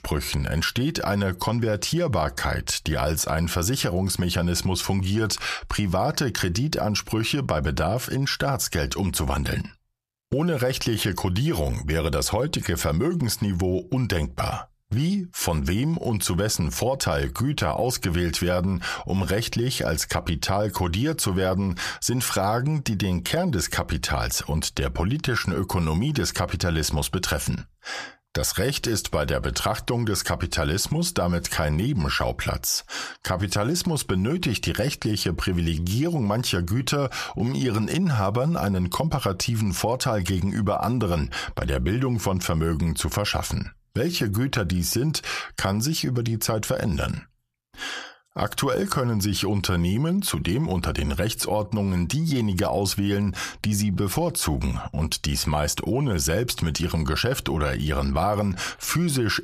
entsteht eine Konvertierbarkeit, die als ein Versicherungsmechanismus fungiert, private Kreditansprüche bei Bedarf in Staatsgeld umzuwandeln. Ohne rechtliche Kodierung wäre das heutige Vermögensniveau undenkbar. Wie, von wem und zu wessen Vorteil Güter ausgewählt werden, um rechtlich als Kapital kodiert zu werden, sind Fragen, die den Kern des Kapitals und der politischen Ökonomie des Kapitalismus betreffen. Das Recht ist bei der Betrachtung des Kapitalismus damit kein Nebenschauplatz. Kapitalismus benötigt die rechtliche Privilegierung mancher Güter, um ihren Inhabern einen komparativen Vorteil gegenüber anderen bei der Bildung von Vermögen zu verschaffen. Welche Güter dies sind, kann sich über die Zeit verändern. Aktuell können sich Unternehmen zudem unter den Rechtsordnungen diejenige auswählen, die sie bevorzugen und dies meist ohne selbst mit ihrem Geschäft oder ihren Waren physisch